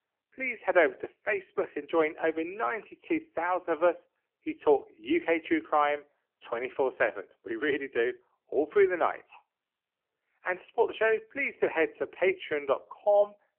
please head over to facebook and join over 92,000 of us who talk uk true crime 24-7. we really do, all through the night. and to support the show, please do head to patreon.com